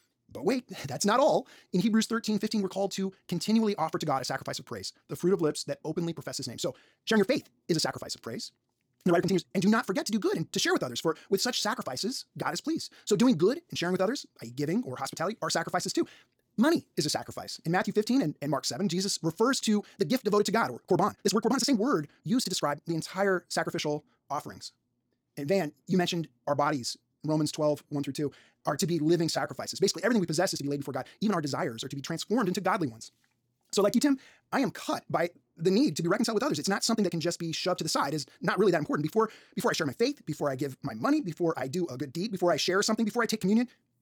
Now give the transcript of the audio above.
but wait that's not all in Hebrews 13, 15, we're called to continually offer to God a sacrifice of praise, the fruit of lips that openly profess his name. So sharing your faith is a sacrifice of praise. And the writer continues, and do not forget to do good and to share with others, for with such sacrifices, God is pleased. So doing good and sharing with others, i.e., giving or hospitality, are sacrifices too. Money is a sacrifice. In Matthew 15 and, and Mark 7, Jesus refers to the gift devoted to God, or korban. This word korban is the same word used to describe the entire sacrificial offerings. And Van, you mentioned our bodies, Romans 12, 1 through 2, are to be living sacrifices. Basically, everything we possess is to be laid before God. Even our desires are to be transformed into godly ones. So, like you, Tim, I am cut by the need to be reconciled with others. It's not something that can just be shoved to the side as not really that important. Before, before I share my faith, before I give my money, before I do a good deed, before I share something, before I take communion,